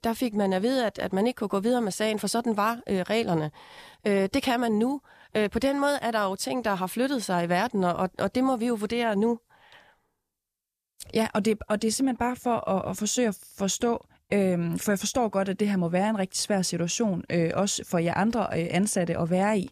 der fik man at vide, at, at man ikke kunne gå videre med sagen, for sådan var øh, reglerne. Øh, det kan man nu. Øh, på den måde er der jo ting, der har flyttet sig i verden, og, og det må vi jo vurdere nu. Ja, og det, og det er simpelthen bare for at, at forsøge at forstå, øh, for jeg forstår godt, at det her må være en rigtig svær situation, øh, også for jer andre øh, ansatte at være i.